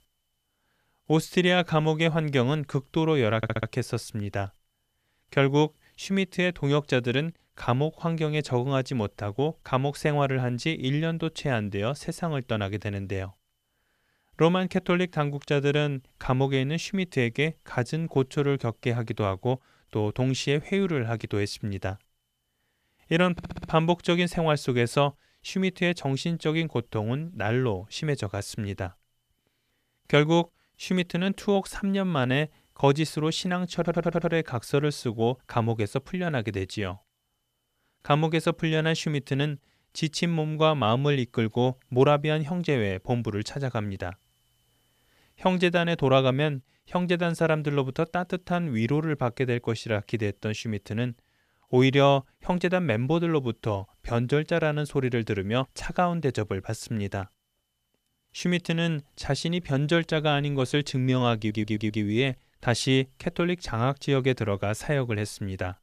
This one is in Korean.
오스트리아 감옥의 환경은 극도로 열악했었습니다. 결국 슈미트의 동역자들은 감옥 환경에 적응하지 못하고 감옥 생활을 한지 1년도 채 안되어 세상을 떠나게 되는데요. 로만 캐톨릭 당국자들은 감옥에 있는 슈미트에게 가진 고초를 겪게 하기도 하고 또 동시에 회유를 하기도 했습니다. 이런 반복적인 생활 속에서 슈미트의 정신적인 고통은 날로 심해져 갔습니다. 결국 슈미트는 투옥 3년 만에 거짓으로 신앙철의 각서를 쓰고 감옥에서 풀려나게 되지요. 감옥에서 풀려난 슈미트는 지친 몸과 마음을 이끌고 모라비안 형제회 본부를 찾아갑니다. 형제단에 돌아가면 형제단 사람들로부터 따뜻한 위로를 받게 될 것이라 기대했던 슈미트는 오히려 형제단 멤버들로부터 변절자라는 소리를 들으며 차가운 대접을 받습니다. 슈미트는 자신이 변절자가 아닌 것을 증명하기 위해 다시 캐톨릭 장학 지역에 들어가 사역을 했습니다.